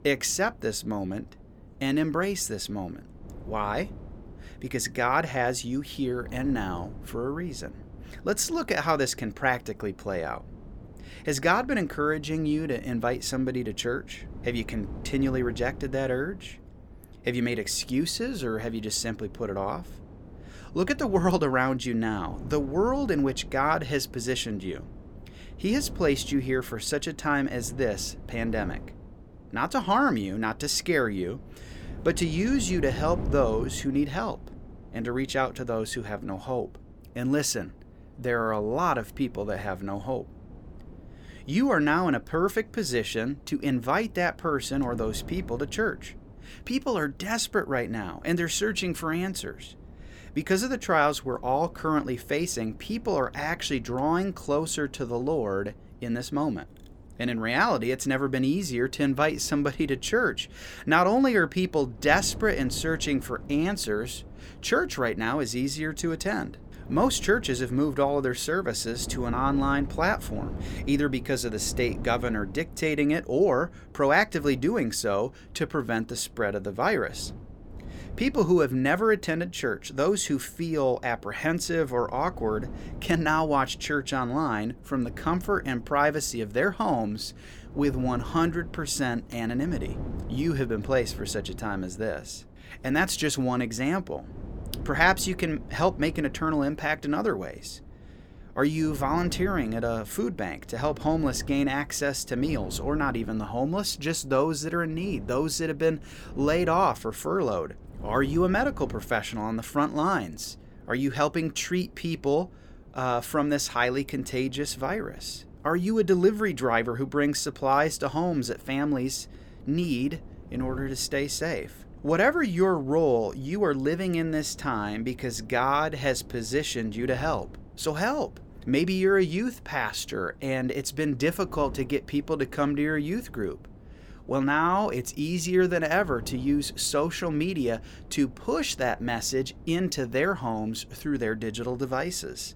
accept this moment, and embrace this moment. Why? Because God has you here and now for a reason. Let's look at how this can practically play out. Has God been encouraging you to invite somebody to church? Have you continually rejected that urge? Have you made excuses or have you just simply put it off? Look at the world around you now, the world in which God has positioned you. He has placed you here for such a time as this pandemic, not to harm you, not to scare you, but to use you to help those who need help and to reach out to those who have no hope. And listen, there are a lot of people that have no hope. You are now in a perfect position to invite that person or those people to church. People are desperate right now and they're searching for answers. Because of the trials we're all currently facing, people are actually drawing closer to the Lord in this moment. And in reality, it's never been easier to invite somebody to church. Not only are people desperate and searching for answers, church right now is easier to attend. Most churches have moved all of their services to an online platform, either because of the state governor dictating it or proactively doing so to prevent the spread of the virus. People who have never attended church, those who feel apprehensive or awkward, can now watch church online from the comfort and privacy of their homes with 100% anonymity. You have been placed for such a time as this. And that's just one example. Perhaps you can help make an eternal impact in other ways. Are you volunteering at a food bank to help homeless gain access to meals, or not even the homeless, just those that are in need, those that have been laid off or furloughed? Are you a medical professional on the front lines? Are you helping treat people uh, from this highly contagious virus? Are you a delivery driver who brings supplies to homes that families need in order to stay safe? Whatever your role, you are living in this time because God has positioned you to help. So help. Maybe you're a youth pastor and it's been difficult to get people to come to your youth group. Well, now it's easier than ever to use social media to push that message into their homes through their digital devices.